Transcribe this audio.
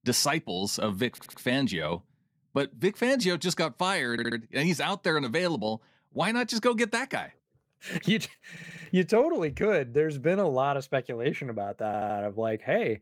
disciples of Vic Fangio, but Vic Fangio just got fired and he's out there and available, why not just go get that guy? You, you totally could. There's been a lot of speculation about that, of like, hey,